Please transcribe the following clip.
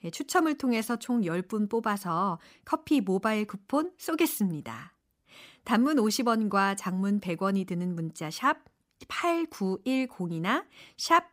예, 추첨을 통해서 총 10분 뽑아서 커피 모바일 쿠폰 쏘겠습니다. 단문 50원과 장문 100원이 드는 문자 샵 8910이나 샵